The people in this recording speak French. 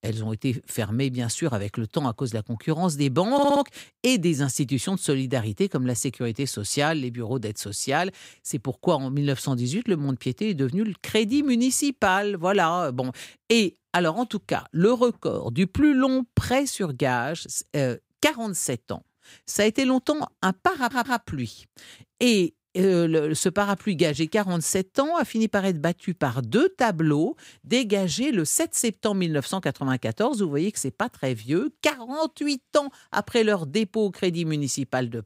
elles ont été fermées, bien sûr, avec le temps, à cause de la concurrence des banques et des institutions de solidarité comme la sécurité sociale, les bureau d'aide sociale, c'est pourquoi en 1918 le monde piété est devenu le crédit municipal. Voilà, bon et alors en tout cas, le record du plus long prêt sur gage euh, 47 ans. Ça a été longtemps un parapluie et euh, le, ce parapluie gagé 47 ans a fini par être battu par deux tableaux dégagés le 7 septembre 1994. Vous voyez que ce n'est pas très vieux. 48 ans après leur dépôt au crédit municipal de